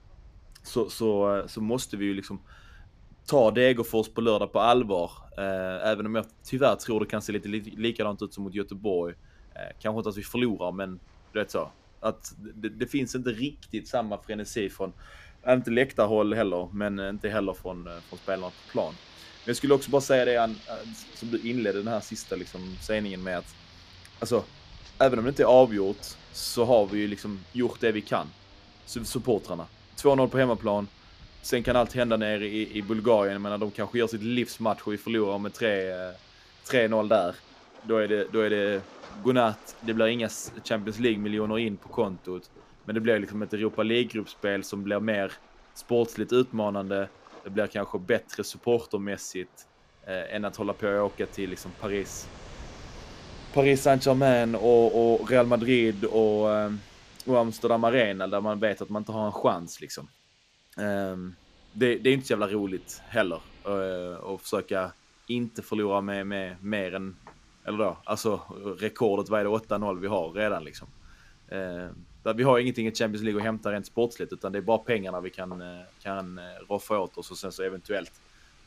Så, så, så måste vi ju liksom ta oss på lördag på allvar. Eh, även om jag tyvärr tror det kan se lite li- likadant ut som mot Göteborg. Eh, kanske inte att vi förlorar, men du vet så, att det, det finns inte riktigt samma frenesi från, inte läktarhåll heller, men inte heller från, från spelarna på plan. Men jag skulle också bara säga det Jan, som du inledde den här sista liksom, sändningen med, att alltså, även om det inte är avgjort så har vi ju liksom gjort det vi kan, supportrarna. 2-0 på hemmaplan, sen kan allt hända ner i, i Bulgarien. Jag menar, de kanske gör sitt livsmatch och vi förlorar med tre, eh, 3-0 där. Då är det, det godnatt, det blir inga Champions League-miljoner in på kontot. Men det blir liksom ett Europa League-gruppspel som blir mer sportsligt utmanande. Det blir kanske bättre supportermässigt eh, än att hålla på och åka till liksom, Paris. Paris Saint-Germain och, och Real Madrid. och... Eh, Amsterdam Arena, där man vet att man inte har en chans. liksom. Det är inte så jävla roligt heller att försöka inte förlora med mer än... Eller då, alltså rekordet, vad är det? 8-0 vi har redan. liksom. Vi har ingenting i Champions League att hämta rent sportsligt utan det är bara pengarna vi kan, kan roffa åt oss och sen så eventuellt,